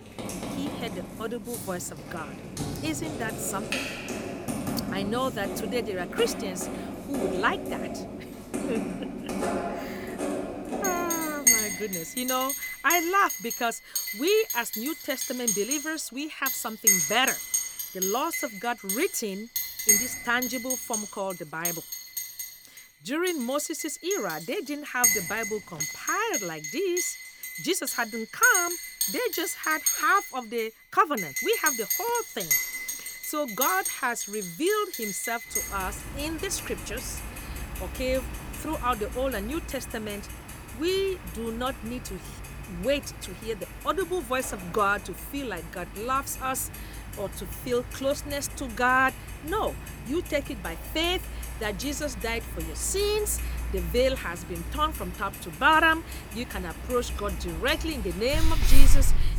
he had the audible voice of God. Isn't that something? I know that today there are Christians who would like that. oh, my goodness. You know, I laugh because we as New Testament believers, we have something better. The laws of God written in this tangible form called the Bible. During Moses' era, they didn't have the Bible compiled like this. Jesus hadn't come. They just had half of the covenant. We have the whole thing. So God has revealed Himself to us in the scriptures, okay, throughout the Old and New Testament. We do not need to. Wait to hear the audible voice of God to feel like God loves us or to feel closeness to God. No, you take it by faith that Jesus died for your sins. The veil has been torn from top to bottom. You can approach God directly in the name of Jesus.